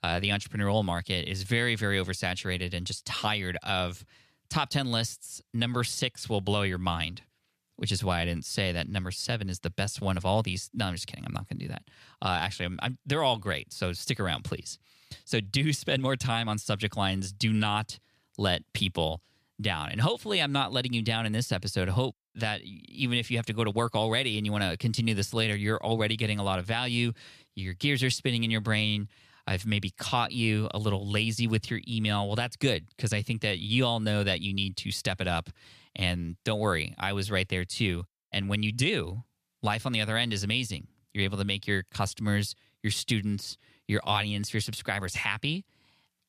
uh, the entrepreneurial market, is very, very oversaturated and just tired of top 10 lists. Number six will blow your mind, which is why I didn't say that number seven is the best one of all these. No, I'm just kidding. I'm not going to do that. Uh, actually, I'm, I'm, they're all great. So stick around, please. So do spend more time on subject lines. Do not let people. Down. And hopefully, I'm not letting you down in this episode. I hope that even if you have to go to work already and you want to continue this later, you're already getting a lot of value. Your gears are spinning in your brain. I've maybe caught you a little lazy with your email. Well, that's good because I think that you all know that you need to step it up. And don't worry, I was right there too. And when you do, life on the other end is amazing. You're able to make your customers, your students, your audience, your subscribers happy.